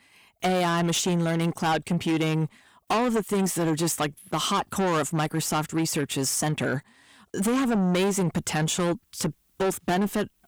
AI, machine learning, cloud computing, all of the things that are just like the hot core of Microsoft Research's center, they have amazing potential to both benefit